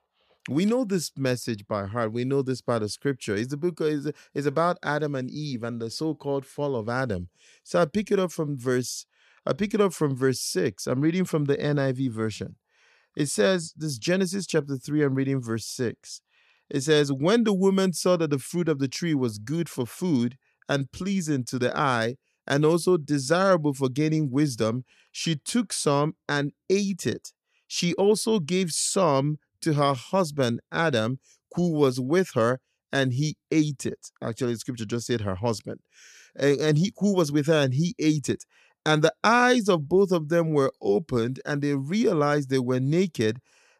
we know this message by heart we know this by the scripture it's about adam and eve and the so-called fall of adam so i pick it up from verse i pick it up from verse 6 i'm reading from the niv version it says this genesis chapter 3 i'm reading verse 6 it says when the woman saw that the fruit of the tree was good for food and pleasing to the eye and also desirable for gaining wisdom she took some and ate it she also gave some to her husband adam who was with her and he ate it actually the scripture just said her husband and he who was with her and he ate it and the eyes of both of them were opened and they realized they were naked